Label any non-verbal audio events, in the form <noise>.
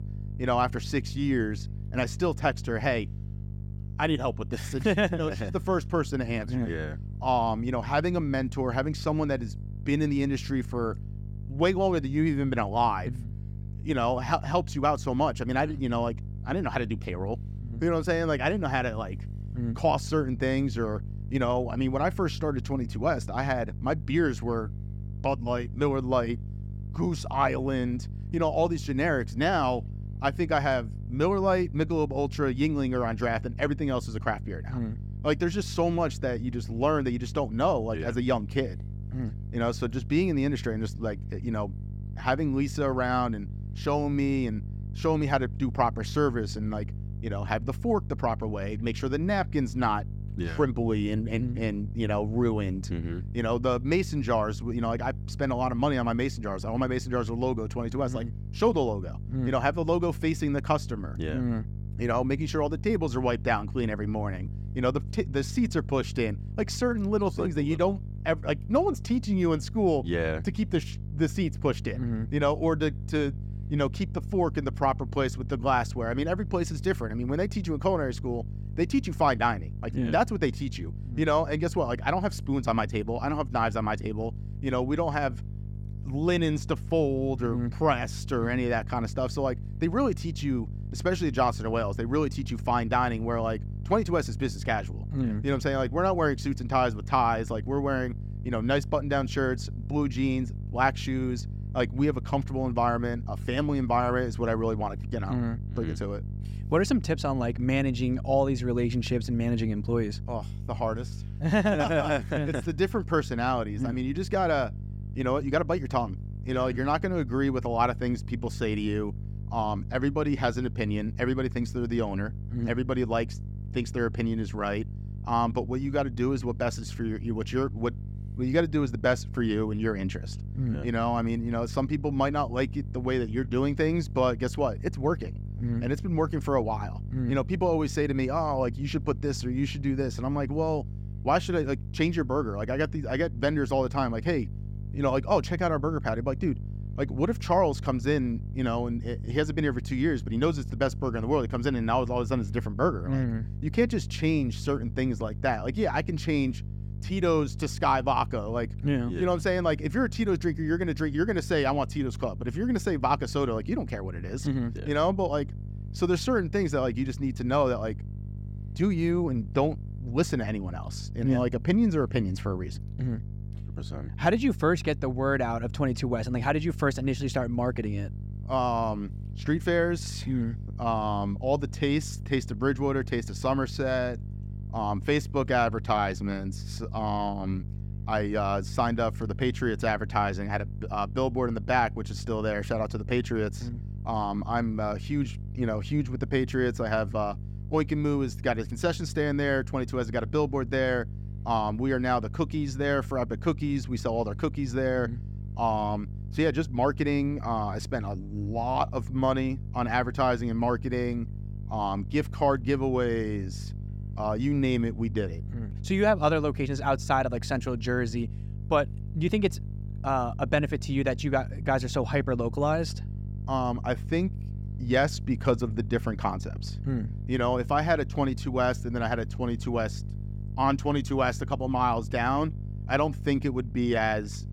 you know after six years and i still text her hey i need help with this she, you know, she's the first person to answer yeah Um. you know having a mentor having someone that has been in the industry for way longer than you've even been alive, mm-hmm. you know, ha- helps you out so much. I mean, yeah. I didn't, you know, like, I didn't know how to do payroll. Mm-hmm. You know what I'm saying? Like, I didn't know how to, like, mm-hmm. cost certain things or, you know, I mean, when I first started 22 West, I had, my beers were Bud Light, Miller Light, Goose Island, you know, all these generics. Now, I think I have Miller Light, Michelob Ultra, Yinglinger on draft, and everything else is a craft beer now. Mm-hmm. Like, there's just so much that you just learn that you just don't know, like, yeah. as a young kid. Mm-hmm. You know, so just being in the industry and just like you know, having Lisa around and showing me and showing me how to do proper service and like you know, have the fork the proper way, make sure the napkin's not yeah. crimply and, and and you know ruined. Mm-hmm. You know, the mason jars. You know, like I spend a lot of money on my mason jars. All my mason jars are logo twenty two s. Mm-hmm. Like show the logo. Mm-hmm. You know, have the logo facing the customer. Yeah. Mm-hmm. You know, making sure all the tables are wiped down clean every morning. You know, the t- the seats are pushed in. Like certain little it's things like that the- you don't like no one's teaching you in school yeah. to keep the sh- the seats pushed in mm-hmm. you know or to to you know keep the fork in the proper place with the glassware i mean every place is different i mean when they teach you in culinary school they teach you fine dining like yeah. that's what they teach you mm-hmm. you know and guess what like i don't have spoons on my table i don't have knives on my table you know we don't have linens to fold or mm-hmm. pressed or mm-hmm. any of that kind of stuff so like they really teach you especially at Johnson & Wales they really teach you fine dining where like 22s is business casual. Mm-hmm. You know what I'm saying? Like we're not wearing suits and ties with ties. Like we're wearing, you know, nice button down shirts, blue jeans, black shoes. Like we have a comfortable environment, a family environment is what I really want to, you know, bring it to it. What are some tips on like managing all these relationships and managing employees? Oh, the hardest. <laughs> <laughs> it's the different personalities. Mm-hmm. I mean, you just gotta, you know, you gotta bite your tongue. You know, mm-hmm. you're not gonna agree with a lot of things people say to you. Um, everybody has an opinion. Everybody thinks they're the owner. Mm-hmm. Everybody likes thinks their opinion is right. Um but what you got to do is what best is for you what your what, you're, what, what you got to do is the best for you and your interest. Mm-hmm. You know, I mean, you know, some people might not like it the way that you're doing things, but guess what? It's working. Mm-hmm. And it's been working for a while. Mm-hmm. You know, people always say to me, "Oh, like you should put this or you should do this." And I'm like, "Well, why should I like change your burger? Like I got these I get vendors all the time like, "Hey, you know, like, oh, check out our burger patty." But like, dude, like, what if Charles comes in, you know, and it, he hasn't been here for two years, but he knows it's the best burger in the world. He comes in and now it's, all of a sudden it's a different burger. Like, mm-hmm. You can't just change certain things like that. Like, yeah, I can change Tito's to Sky Vodka. Like, yeah. you know what I'm saying? Like, if you're a Tito's drinker, you're going to drink, you're going to say, I want Tito's Club. But if you're going to say vodka soda, like, you don't care what it is, mm-hmm. you know? But like, so there's certain things that, like, you just need to know that, like, do you and don't listen to anyone else. And yeah. like, opinions are opinions for a reason. Mm-hmm. How did you first get the word out of Twenty Two West, and like, how did you first initially start marketing it? Um, street fairs, mm-hmm. um, all the taste, taste of Bridgewater, taste of Somerset, um, Facebook advertisements. Um, I uh, signed up for the Patriots advertising. I had a uh, billboard in the back, which is still there. Shout out to the Patriots. Mm-hmm. Um, I'm uh, huge, you know, huge with the Patriots. I have uh, Oink and Moo has got his concession stand there. Twenty Two has got a billboard there. Um, we are now the cookies there for Epic Cookies. We sell all their cookies there. Mm-hmm. Um, so yeah, just marketing. Uh, I spent a lot of money on advertising and marketing, um, gift card giveaways, uh, you name it. We did it. Mm-hmm. So you have other locations outside of like Central Jersey, but do you think it's uh, a benefit to you that you guys are so hyper localized? Um, I think yes, because of the different concepts. Mm-hmm. You know, if I had a Twenty Two West and then I had a Twenty Two West on twenty two west, a couple of miles down, I don't think it would be as